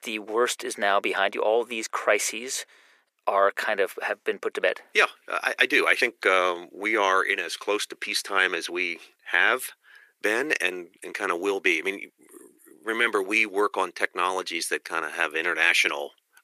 the worst is now behind you all of these crises are kind of have been put to bed yeah i, I do i think um, we are in as close to peacetime as we have been and, and kind of will be i mean remember we work on technologies that kind of have international